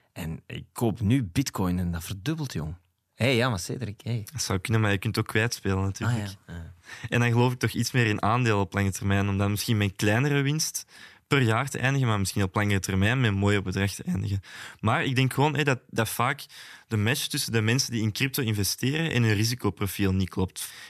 En ik koop nu Bitcoin en dat verdubbelt, jong. Hé, hey, ja, maar Cedric. Hey. Dat zou kunnen, maar je kunt ook kwijtspelen natuurlijk. Ah, ja. En dan geloof ik toch iets meer in aandelen op lange termijn. Om dan misschien met kleinere winst per jaar te eindigen, maar misschien op langere termijn met een mooie bedrag te eindigen. Maar ik denk gewoon hey, dat, dat vaak. De match tussen de mensen die in crypto investeren en hun risicoprofiel niet klopt.